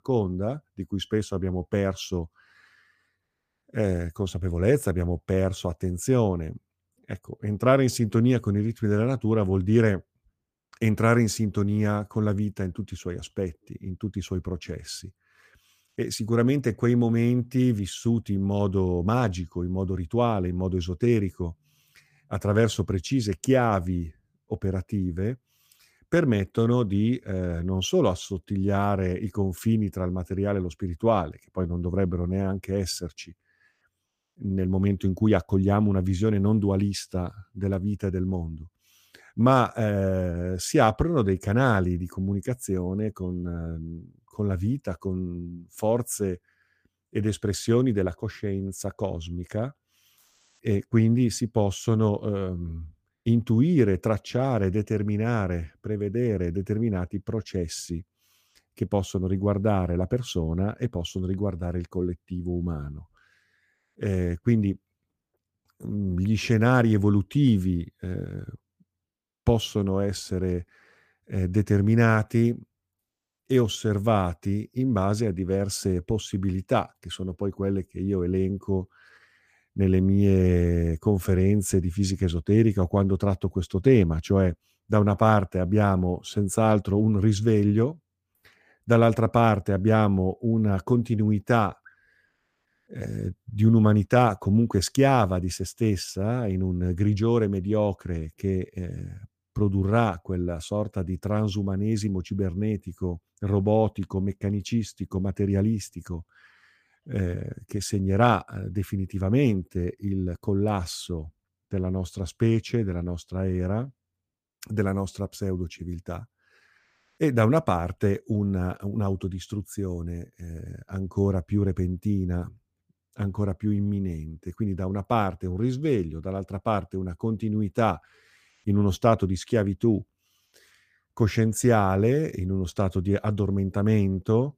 di cui spesso abbiamo perso eh, consapevolezza, abbiamo perso attenzione. Ecco, entrare in sintonia con i ritmi della natura vuol dire entrare in sintonia con la vita in tutti i suoi aspetti, in tutti i suoi processi. E sicuramente quei momenti vissuti in modo magico, in modo rituale, in modo esoterico, attraverso precise chiavi operative permettono di eh, non solo assottigliare i confini tra il materiale e lo spirituale, che poi non dovrebbero neanche esserci nel momento in cui accogliamo una visione non dualista della vita e del mondo, ma eh, si aprono dei canali di comunicazione con, con la vita, con forze ed espressioni della coscienza cosmica e quindi si possono... Ehm, intuire, tracciare, determinare, prevedere determinati processi che possono riguardare la persona e possono riguardare il collettivo umano. Eh, quindi mh, gli scenari evolutivi eh, possono essere eh, determinati e osservati in base a diverse possibilità, che sono poi quelle che io elenco nelle mie conferenze di fisica esoterica o quando tratto questo tema, cioè da una parte abbiamo senz'altro un risveglio, dall'altra parte abbiamo una continuità eh, di un'umanità comunque schiava di se stessa in un grigiore mediocre che eh, produrrà quella sorta di transumanesimo cibernetico, robotico, meccanicistico, materialistico. Eh, che segnerà definitivamente il collasso della nostra specie, della nostra era, della nostra pseudo civiltà e da una parte una, un'autodistruzione eh, ancora più repentina, ancora più imminente. Quindi da una parte un risveglio, dall'altra parte una continuità in uno stato di schiavitù coscienziale, in uno stato di addormentamento